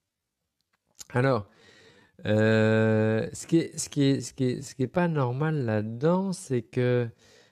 Alors... Ce qui est pas normal là-dedans, c'est que euh,